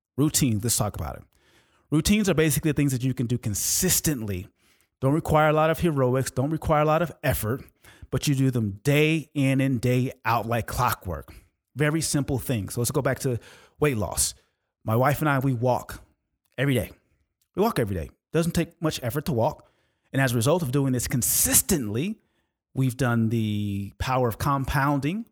Routines, let's talk about it. Routines are basically things that you can do consistently, don't require a lot of heroics, don't require a lot of effort, but you do them day in and day out like clockwork. Very simple thing. So let's go back to weight loss. My wife and I, we walk every day. We walk every day. Doesn't take much effort to walk. And as a result of doing this consistently, we've done the power of compounding